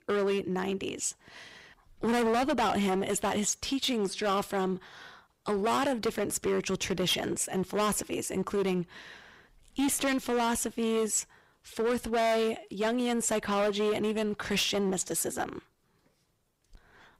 early 90s. What I love about him is that his teachings draw from a lot of different spiritual traditions and philosophies, including Eastern philosophies, Fourth Way, Jungian psychology, and even Christian mysticism.